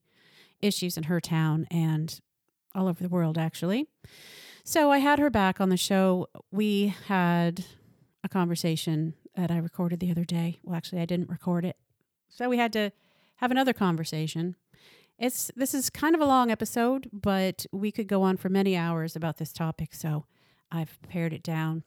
issues in her town and all over the world actually so i had her back on the show we had a conversation that I recorded the other day. Well, actually, I didn't record it, so we had to have another conversation. It's this is kind of a long episode, but we could go on for many hours about this topic. So I've pared it down